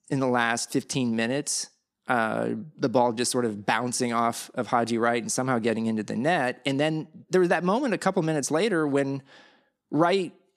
in the last 15 minutes. Uh, the ball just sort of bouncing off of Haji Wright and somehow getting into the net. And then there was that moment a couple minutes later when Wright